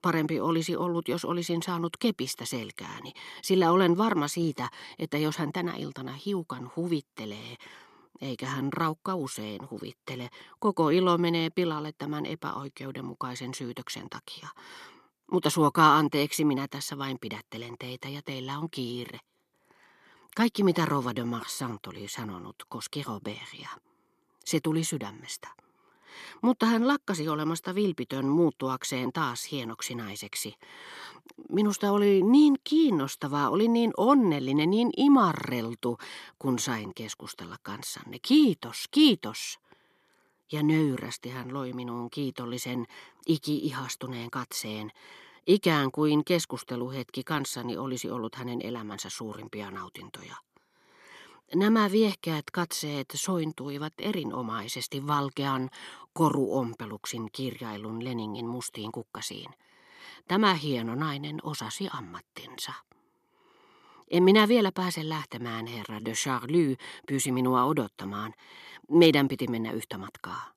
Parempi olisi ollut, jos olisin saanut kepistä selkääni, sillä olen varma siitä, että jos hän tänä iltana hiukan huvittelee, eikä hän raukka usein huvittele. Koko ilo menee pilalle tämän epäoikeudenmukaisen syytöksen takia. Mutta suokaa anteeksi, minä tässä vain pidättelen teitä ja teillä on kiire. Kaikki mitä Rova de Marsant oli sanonut koski Roberia. Se tuli sydämestä. Mutta hän lakkasi olemasta vilpitön muuttuakseen taas hienoksi naiseksi minusta oli niin kiinnostavaa, oli niin onnellinen, niin imarreltu, kun sain keskustella kanssanne. Kiitos, kiitos. Ja nöyrästi hän loi minuun kiitollisen, iki-ihastuneen katseen. Ikään kuin keskusteluhetki kanssani olisi ollut hänen elämänsä suurimpia nautintoja. Nämä viehkeät katseet sointuivat erinomaisesti valkean koruompeluksin kirjailun Leningin mustiin kukkasiin tämä hieno nainen osasi ammattinsa. En minä vielä pääse lähtemään, herra de Charlie pyysi minua odottamaan. Meidän piti mennä yhtä matkaa.